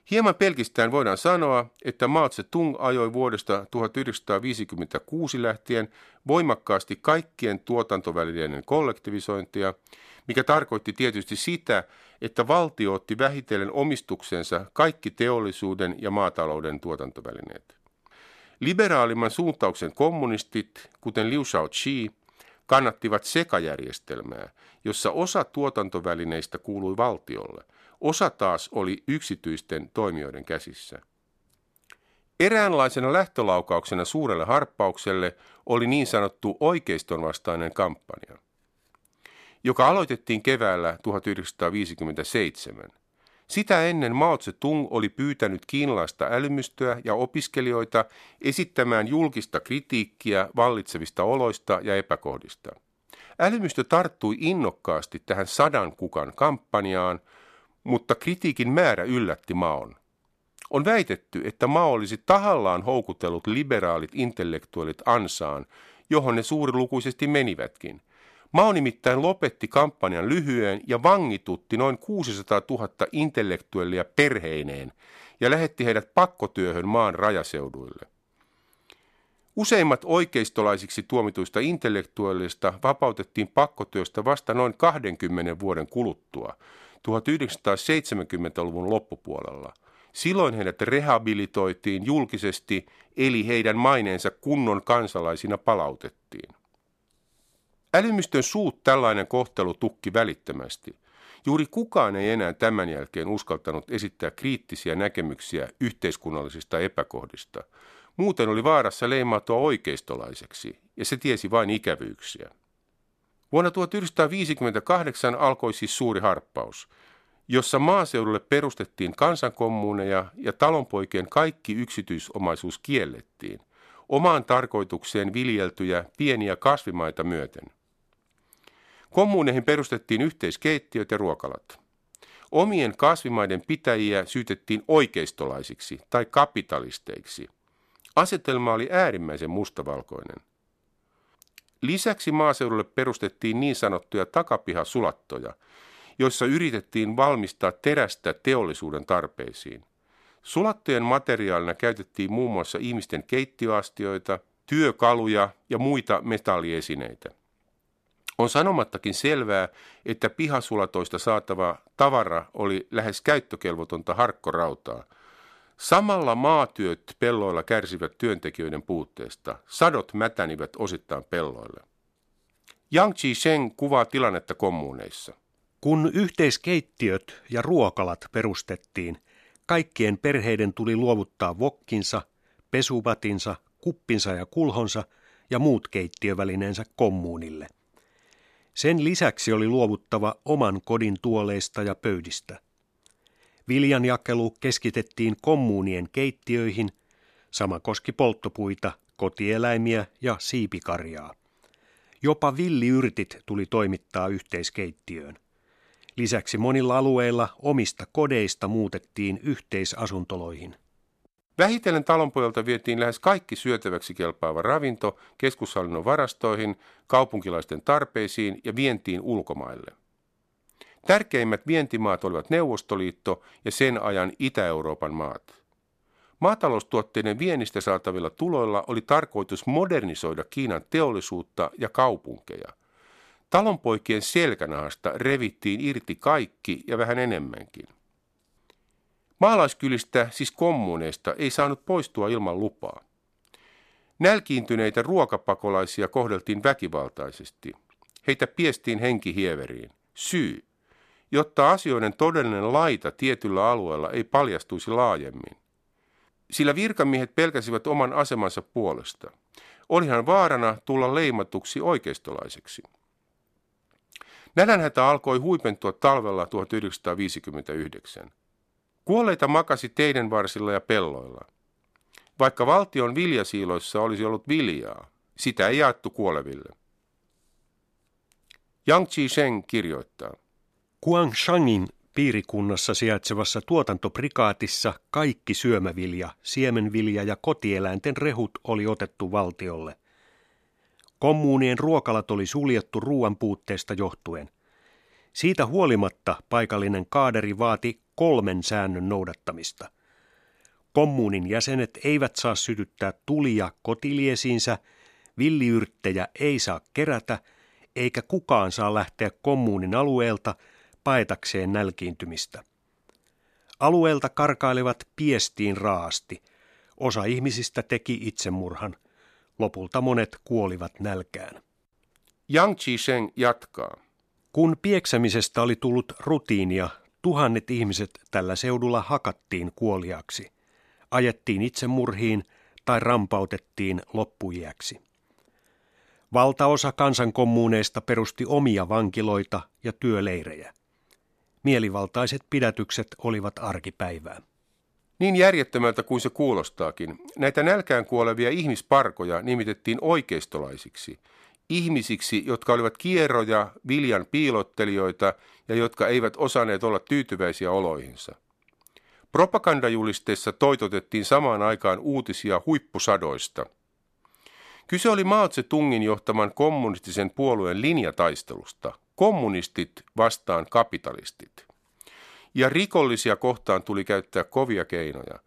Hieman pelkistään voidaan sanoa, että Mao Tung ajoi vuodesta 1956 lähtien voimakkaasti kaikkien tuotantovälineiden kollektivisointia, mikä tarkoitti tietysti sitä, että valtio otti vähitellen omistuksensa kaikki teollisuuden ja maatalouden tuotantovälineet. Liberaalimman suuntauksen kommunistit, kuten Liu Shaoqi, kannattivat sekajärjestelmää, jossa osa tuotantovälineistä kuului valtiolle – Osa taas oli yksityisten toimijoiden käsissä. Eräänlaisena lähtölaukauksena suurelle harppaukselle oli niin sanottu oikeistonvastainen kampanja, joka aloitettiin keväällä 1957. Sitä ennen Mao tung oli pyytänyt kiinalaista älymystöä ja opiskelijoita esittämään julkista kritiikkiä vallitsevista oloista ja epäkohdista. Älymystö tarttui innokkaasti tähän sadan kukan kampanjaan, mutta kritiikin määrä yllätti Maon. On väitetty, että Mao olisi tahallaan houkutellut liberaalit intellektuellit ansaan, johon ne suurilukuisesti menivätkin. Mao nimittäin lopetti kampanjan lyhyen ja vangitutti noin 600 000 intellektuellia perheineen ja lähetti heidät pakkotyöhön maan rajaseuduille. Useimmat oikeistolaisiksi tuomituista intellektuaalista vapautettiin pakkotyöstä vasta noin 20 vuoden kuluttua, 1970-luvun loppupuolella. Silloin heidät rehabilitoitiin julkisesti, eli heidän maineensa kunnon kansalaisina palautettiin. Älymystön suut tällainen kohtelu tukki välittömästi. Juuri kukaan ei enää tämän jälkeen uskaltanut esittää kriittisiä näkemyksiä yhteiskunnallisista epäkohdista, Muuten oli vaarassa leimautua oikeistolaiseksi, ja se tiesi vain ikävyyksiä. Vuonna 1958 alkoi siis suuri harppaus, jossa maaseudulle perustettiin kansankommuuneja ja talonpoikien kaikki yksityisomaisuus kiellettiin, omaan tarkoitukseen viljeltyjä pieniä kasvimaita myöten. Kommuuneihin perustettiin yhteiskeittiöt ja ruokalat. Omien kasvimaiden pitäjiä syytettiin oikeistolaisiksi tai kapitalisteiksi, Asetelma oli äärimmäisen mustavalkoinen. Lisäksi maaseudulle perustettiin niin sanottuja takapihasulattoja, joissa yritettiin valmistaa terästä teollisuuden tarpeisiin. Sulattojen materiaalina käytettiin muun muassa ihmisten keittiöastioita, työkaluja ja muita metalliesineitä. On sanomattakin selvää, että pihasulatoista saatava tavara oli lähes käyttökelvotonta harkkorautaa – Samalla maatyöt pelloilla kärsivät työntekijöiden puutteesta, sadot mätänivät osittain pelloilla. Chi sen kuvaa tilannetta kommuuneissa. Kun yhteiskeittiöt ja ruokalat perustettiin, kaikkien perheiden tuli luovuttaa vokkinsa, pesuvatinsa, kuppinsa ja kulhonsa ja muut keittiövälineensä kommuunille. Sen lisäksi oli luovuttava oman kodin tuoleista ja pöydistä jakelu keskitettiin kommunien keittiöihin, sama koski polttopuita, kotieläimiä ja siipikarjaa. Jopa villiyrtit tuli toimittaa yhteiskeittiöön. Lisäksi monilla alueilla omista kodeista muutettiin yhteisasuntoloihin. Vähitellen talonpojalta vietiin lähes kaikki syötäväksi kelpaava ravinto keskushallinnon varastoihin, kaupunkilaisten tarpeisiin ja vientiin ulkomaille. Tärkeimmät vientimaat olivat Neuvostoliitto ja sen ajan Itä-Euroopan maat. Maataloustuotteiden vienistä saatavilla tuloilla oli tarkoitus modernisoida Kiinan teollisuutta ja kaupunkeja. Talonpoikien selkänahasta revittiin irti kaikki ja vähän enemmänkin. Maalaiskylistä, siis kommuneista, ei saanut poistua ilman lupaa. Nälkiintyneitä ruokapakolaisia kohdeltiin väkivaltaisesti. Heitä piestiin henkihieveriin. Syy, jotta asioiden todellinen laita tietyllä alueella ei paljastuisi laajemmin. Sillä virkamiehet pelkäsivät oman asemansa puolesta. Olihan vaarana tulla leimatuksi oikeistolaiseksi. Nälänhätä alkoi huipentua talvella 1959. Kuolleita makasi teiden varsilla ja pelloilla. Vaikka valtion viljasiiloissa olisi ollut viljaa, sitä ei jaettu kuoleville. Yang Chi Sheng kirjoittaa. Shangin piirikunnassa sijaitsevassa tuotantoprikaatissa kaikki syömävilja, siemenvilja ja kotieläinten rehut oli otettu valtiolle. Kommuunien ruokalat oli suljettu ruoan puutteesta johtuen. Siitä huolimatta paikallinen kaaderi vaati kolmen säännön noudattamista. Kommunin jäsenet eivät saa sytyttää tulia kotiliesiinsä, villiyrttejä ei saa kerätä, eikä kukaan saa lähteä kommunin alueelta, paetakseen nälkiintymistä. Alueelta karkailevat piestiin raasti. Osa ihmisistä teki itsemurhan. Lopulta monet kuolivat nälkään. Yang Chi Sen jatkaa. Kun pieksämisestä oli tullut rutiinia, tuhannet ihmiset tällä seudulla hakattiin kuoliaksi, ajettiin itsemurhiin tai rampautettiin loppuiaksi. Valtaosa kansankommuuneista perusti omia vankiloita ja työleirejä. Mielivaltaiset pidätykset olivat arkipäivää. Niin järjettömältä kuin se kuulostaakin, näitä nälkään kuolevia ihmisparkoja nimitettiin oikeistolaisiksi. Ihmisiksi, jotka olivat kierroja, viljan piilottelijoita ja jotka eivät osaneet olla tyytyväisiä oloihinsa. Propagandajulisteissa toitotettiin samaan aikaan uutisia huippusadoista. Kyse oli Mao Tse Tungin johtaman kommunistisen puolueen linjataistelusta – kommunistit vastaan kapitalistit. Ja rikollisia kohtaan tuli käyttää kovia keinoja.